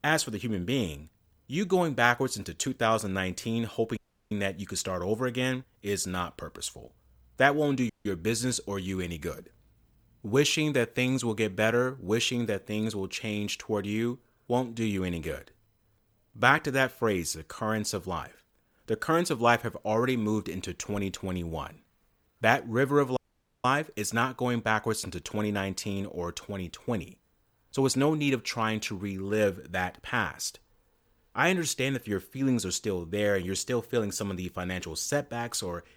As for the human being, you going backwards into 2019 hoping that you could start over again is not purposeful. That won't do your business or you any good. Wishing that things will get better, wishing that things will change toward you, won't do you any good. Back to that phrase, the currents of life. The currents of life have already moved into 2021. That river of life is not going backwards into 2019 or 2020. So, it's no need of trying to relive that past. I understand if your feelings are still there and you're still feeling some of the financial setbacks or